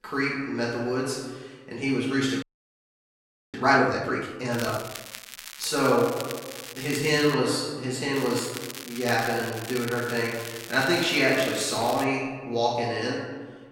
creek and met the woods, and he was roosted right over that creek, and um, so his hen was his hen was yapping and doing her thing, and I think she actually saw me walking in